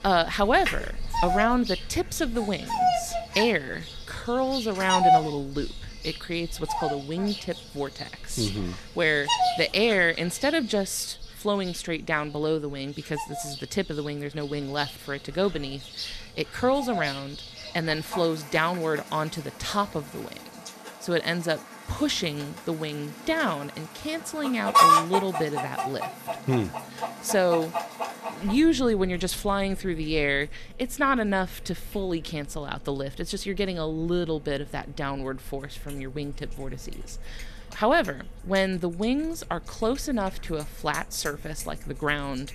Uh, however, around the tips of the wings, air curls around in a little loop. It creates what's called a wingtip vortex, mm-hmm. where the air, instead of just Flowing straight down below the wing because this is the tip of the wing, there's no wing left for it to go beneath. It curls around and then flows downward onto the top of the wing. So it ends up pushing the wing down and canceling out a little bit of that lift. Hmm. So usually, when you're just flying through the air, it's not enough to fully cancel out the lift. It's just you're getting a little bit of that downward force from your wingtip vortices. However, when the wings are close enough to a flat surface like the ground